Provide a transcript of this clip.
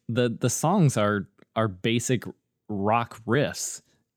the the songs are are basic rock riffs